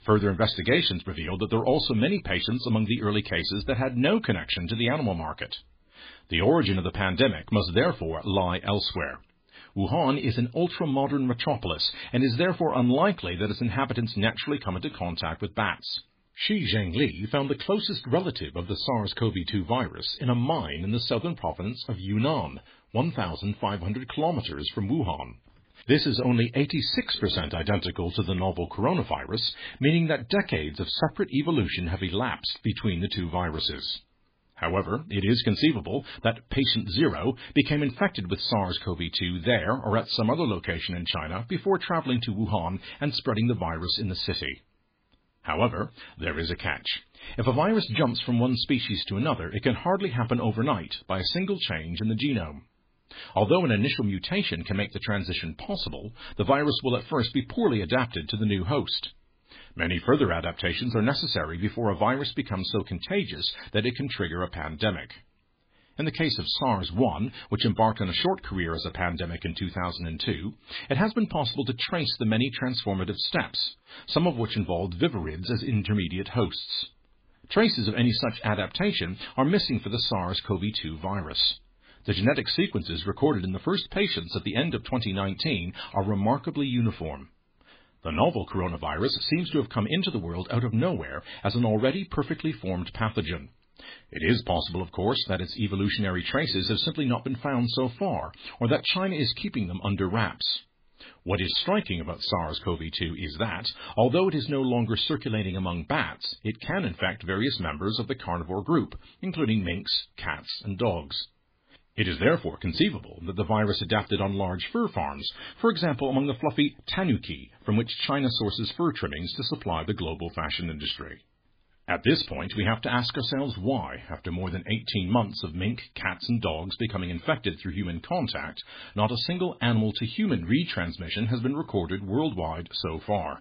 further investigations revealed that there were also many patients among the early cases that had no connection to the animal market the origin of the pandemic must therefore lie elsewhere. Wuhan is an ultra-modern metropolis, and is therefore unlikely that its inhabitants naturally come into contact with bats. Shi Li found the closest relative of the SARS-CoV-2 virus in a mine in the southern province of Yunnan, 1,500 kilometers from Wuhan. This is only 86 percent identical to the novel coronavirus, meaning that decades of separate evolution have elapsed between the two viruses. However, it is conceivable that patient zero became infected with SARS-CoV-2 there or at some other location in China before traveling to Wuhan and spreading the virus in the city. However, there is a catch. If a virus jumps from one species to another, it can hardly happen overnight by a single change in the genome. Although an initial mutation can make the transition possible, the virus will at first be poorly adapted to the new host. Many further adaptations are necessary before a virus becomes so contagious that it can trigger a pandemic. In the case of SARS-1, which embarked on a short career as a pandemic in 2002, it has been possible to trace the many transformative steps, some of which involved vivarids as intermediate hosts. Traces of any such adaptation are missing for the SARS-CoV-2 virus. The genetic sequences recorded in the first patients at the end of 2019 are remarkably uniform. The novel coronavirus seems to have come into the world out of nowhere as an already perfectly formed pathogen. It is possible, of course, that its evolutionary traces have simply not been found so far, or that China is keeping them under wraps. What is striking about SARS-CoV-2 is that, although it is no longer circulating among bats, it can infect various members of the carnivore group, including minks, cats, and dogs. It is therefore conceivable that the virus adapted on large fur farms, for example among the fluffy tanuki, from which China sources fur trimmings to supply the global fashion industry. At this point, we have to ask ourselves why, after more than 18 months of mink, cats, and dogs becoming infected through human contact, not a single animal to human retransmission has been recorded worldwide so far.